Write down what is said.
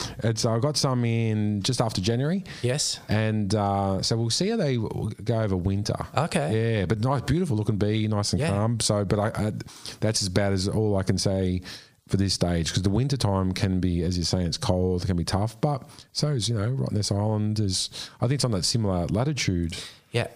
it's i've got some in just after january yes and uh, so we'll see how they go over winter okay yeah but nice beautiful looking bee nice and yeah. calm so but I, I that's as bad as all i can say for this stage because the winter time can be as you're saying it's cold it can be tough but so as you know rotten East island is i think it's on that similar latitude